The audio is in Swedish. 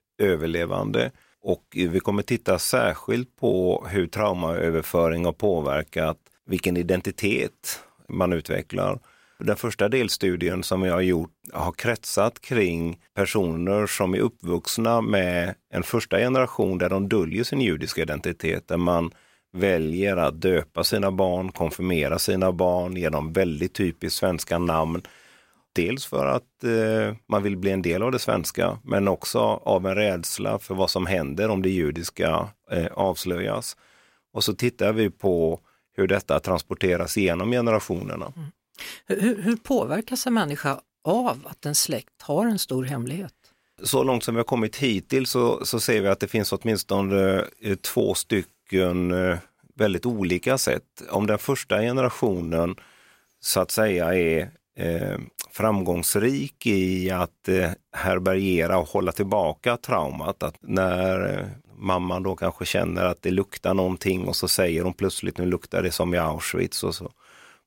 överlevande och vi kommer titta särskilt på hur traumaöverföring har påverkat vilken identitet man utvecklar. Den första delstudien som jag har gjort jag har kretsat kring personer som är uppvuxna med en första generation där de döljer sin judiska identitet, där man väljer att döpa sina barn, konfirmera sina barn, genom väldigt typiskt svenska namn. Dels för att eh, man vill bli en del av det svenska, men också av en rädsla för vad som händer om det judiska eh, avslöjas. Och så tittar vi på hur detta transporteras genom generationerna. Mm. Hur, hur påverkas en människa av att en släkt har en stor hemlighet? Så långt som vi har kommit hittills så, så ser vi att det finns åtminstone två stycken väldigt olika sätt. Om den första generationen så att säga är framgångsrik i att härbärgera och hålla tillbaka traumat. Att när mamman då kanske känner att det luktar någonting och så säger hon plötsligt, nu luktar det som i Auschwitz. och så